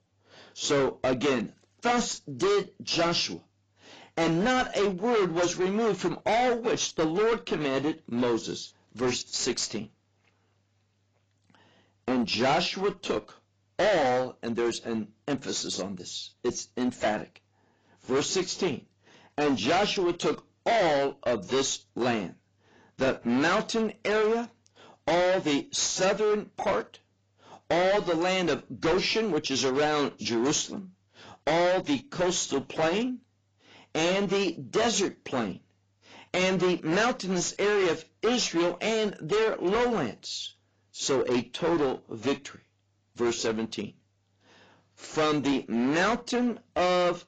So again, thus did Joshua, and not a word was removed from all which the Lord commanded Moses. Verse 16. And Joshua took all, and there's an emphasis on this, it's emphatic. Verse 16. And Joshua took all of this land, the mountain area, all the southern part, all the land of Goshen, which is around Jerusalem, all the coastal plain, and the desert plain, and the mountainous area of Israel and their lowlands. So a total victory. Verse 17. From the mountain of